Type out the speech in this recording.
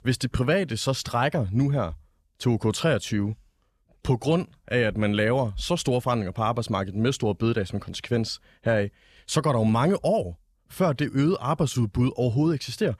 Hvis det private så strækker nu her til UK 23 på grund af at man laver så store forandringer på arbejdsmarkedet, med store bødedag som konsekvens heri, så går der jo mange år, før det øgede arbejdsudbud overhovedet eksisterer.